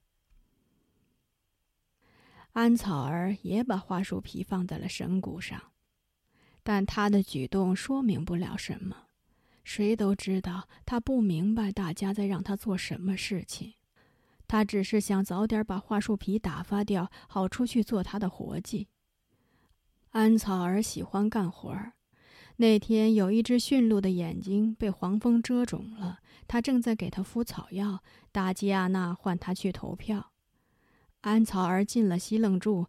。安草儿也把桦树皮放在了神谷上，但他的举动说明不了什么。谁都知道他不明白大家在让他做什么事情，他只是想早点把桦树皮打发掉，好出去做他的活计。安草儿喜欢干活儿。那天有一只驯鹿的眼睛被黄蜂蛰肿了，他正在给他敷草药。达吉亚娜唤他去投票。安草儿进了西楞柱